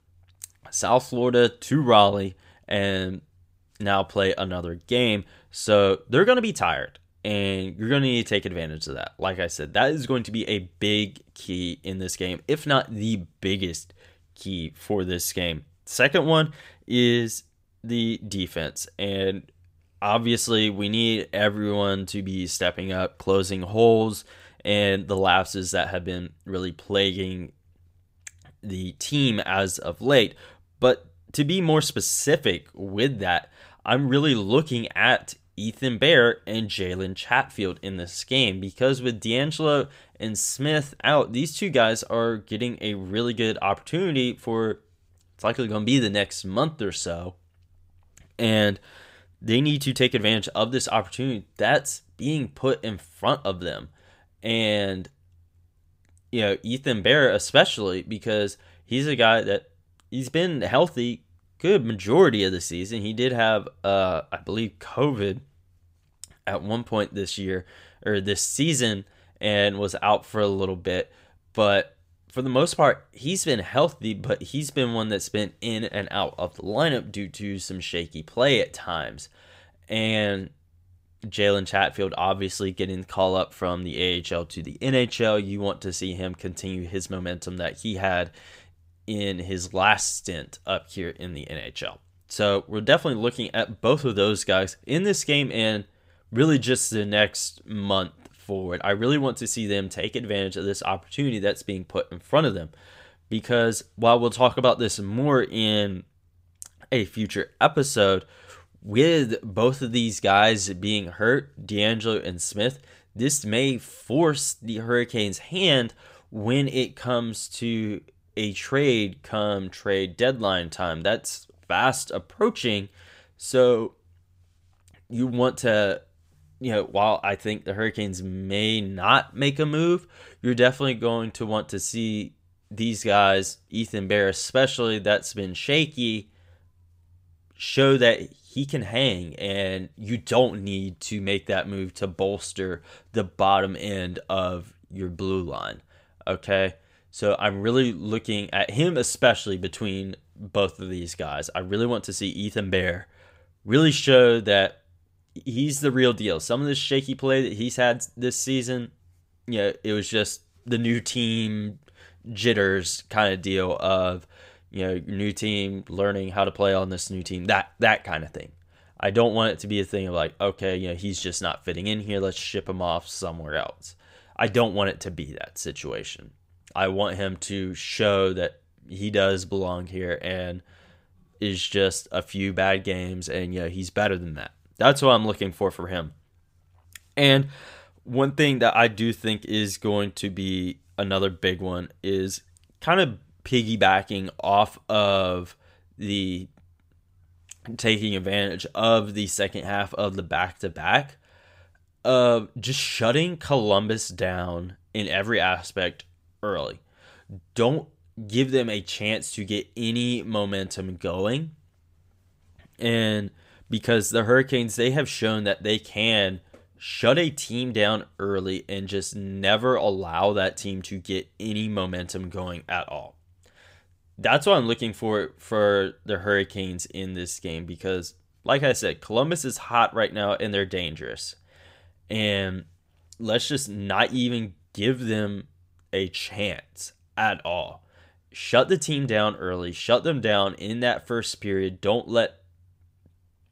South Florida to Raleigh, and now play another game. So they're gonna be tired and you're gonna to need to take advantage of that. Like I said, that is going to be a big key in this game, if not the biggest key for this game. Second one is the defense. And obviously, we need everyone to be stepping up, closing holes and the lapses that have been really plaguing the team as of late. But to be more specific with that, I'm really looking at Ethan Bear and Jalen Chatfield in this game because with D'Angelo and Smith out, these two guys are getting a really good opportunity for it's likely going to be the next month or so and they need to take advantage of this opportunity that's being put in front of them and you know ethan barrett especially because he's a guy that he's been healthy good majority of the season he did have uh i believe covid at one point this year or this season and was out for a little bit but for the most part, he's been healthy, but he's been one that's been in and out of the lineup due to some shaky play at times. And Jalen Chatfield obviously getting call-up from the AHL to the NHL. You want to see him continue his momentum that he had in his last stint up here in the NHL. So we're definitely looking at both of those guys in this game and really just the next month. Forward. I really want to see them take advantage of this opportunity that's being put in front of them because while we'll talk about this more in a future episode, with both of these guys being hurt, D'Angelo and Smith, this may force the Hurricanes' hand when it comes to a trade come trade deadline time. That's fast approaching. So you want to. You know, while I think the Hurricanes may not make a move, you're definitely going to want to see these guys, Ethan Bear, especially that's been shaky, show that he can hang and you don't need to make that move to bolster the bottom end of your blue line. Okay. So I'm really looking at him, especially between both of these guys. I really want to see Ethan Bear really show that. He's the real deal. Some of the shaky play that he's had this season, you know, it was just the new team jitters kind of deal of, you know, new team learning how to play on this new team. That that kind of thing. I don't want it to be a thing of like, okay, you know, he's just not fitting in here. Let's ship him off somewhere else. I don't want it to be that situation. I want him to show that he does belong here and is just a few bad games and yeah, you know, he's better than that. That's what I'm looking for for him. And one thing that I do think is going to be another big one is kind of piggybacking off of the taking advantage of the second half of the back to back of just shutting Columbus down in every aspect early. Don't give them a chance to get any momentum going. And. Because the Hurricanes, they have shown that they can shut a team down early and just never allow that team to get any momentum going at all. That's what I'm looking for for the Hurricanes in this game. Because, like I said, Columbus is hot right now and they're dangerous. And let's just not even give them a chance at all. Shut the team down early, shut them down in that first period. Don't let